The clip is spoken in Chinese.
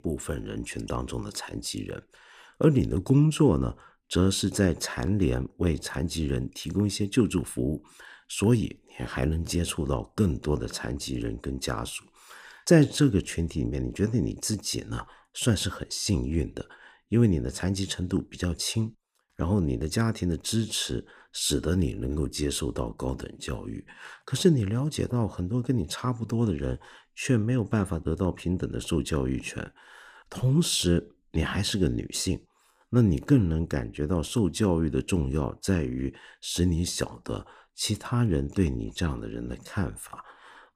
部分人群当中的残疾人，而你的工作呢，则是在残联为残疾人提供一些救助服务，所以你还能接触到更多的残疾人跟家属。在这个群体里面，你觉得你自己呢，算是很幸运的。因为你的残疾程度比较轻，然后你的家庭的支持使得你能够接受到高等教育。可是你了解到很多跟你差不多的人却没有办法得到平等的受教育权，同时你还是个女性，那你更能感觉到受教育的重要在于使你晓得其他人对你这样的人的看法